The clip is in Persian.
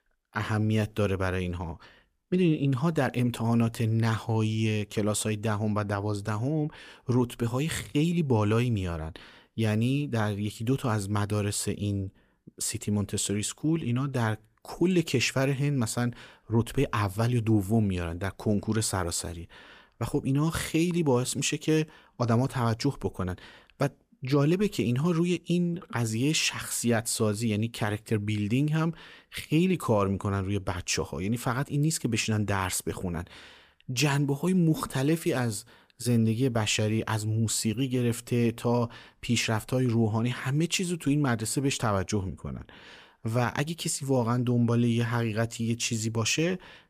اهمیت داره برای اینها میدونید اینها در امتحانات نهایی کلاس های دهم ده و دوازدهم رتبه‌های های خیلی بالایی میارن یعنی در یکی دو تا از مدارس این سیتی مونتسوری سکول اینا در کل کشور هند مثلا رتبه اول یا دوم میارن در کنکور سراسری و خب اینها خیلی باعث میشه که آدما توجه بکنن و جالبه که اینها روی این قضیه شخصیت سازی یعنی کرکتر بیلدینگ هم خیلی کار میکنن روی بچه ها یعنی فقط این نیست که بشینن درس بخونن جنبه های مختلفی از زندگی بشری از موسیقی گرفته تا پیشرفت های روحانی همه چیزو تو این مدرسه بهش توجه میکنن و اگه کسی واقعا دنبال یه حقیقتی یه چیزی باشه